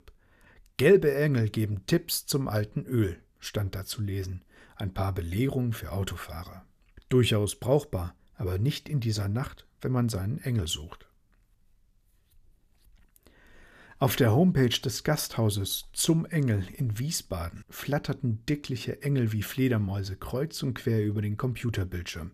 Gelbe Engel geben Tipps zum alten Öl, stand da zu lesen. Ein paar Belehrungen für Autofahrer. Durchaus brauchbar, aber nicht in dieser Nacht, wenn man seinen Engel sucht. Auf der Homepage des Gasthauses Zum Engel in Wiesbaden flatterten dickliche Engel wie Fledermäuse kreuz und quer über den Computerbildschirm,